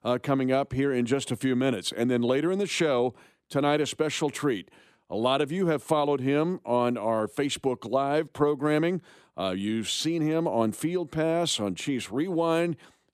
uh, coming up here in just a few minutes. And then later in the show tonight, a special treat a lot of you have followed him on our facebook live programming uh, you've seen him on field pass on chiefs rewind